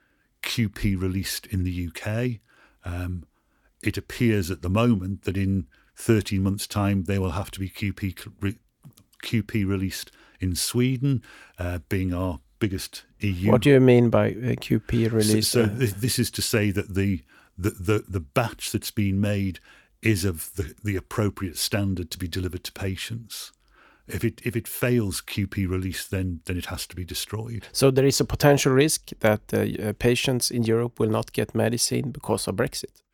QP released in the UK. Um, it appears at the moment that in 13 months time they will have to be qp re- qp released in sweden uh, being our biggest eu what do you mean by uh, qp release so, so th- this is to say that the, the the the batch that's been made is of the, the appropriate standard to be delivered to patients if it if it fails qp release then then it has to be destroyed so there is a potential risk that uh, patients in europe will not get medicine because of brexit